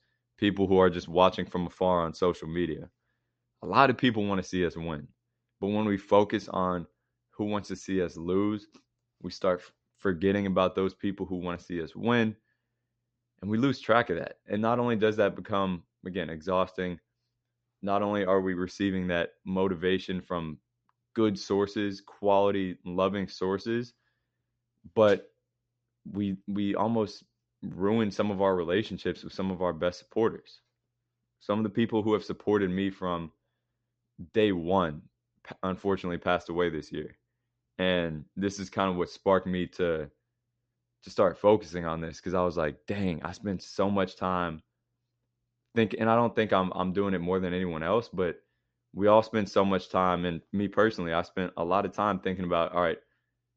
people who are just watching from afar on social media. A lot of people want to see us win. But when we focus on who wants to see us lose, we start f- forgetting about those people who want to see us win and we lose track of that and not only does that become again exhausting not only are we receiving that motivation from good sources quality loving sources but we we almost ruin some of our relationships with some of our best supporters some of the people who have supported me from day one unfortunately passed away this year and this is kind of what sparked me to to start focusing on this because I was like, dang, I spent so much time thinking, and I don't think I'm I'm doing it more than anyone else, but we all spend so much time. And me personally, I spent a lot of time thinking about all right,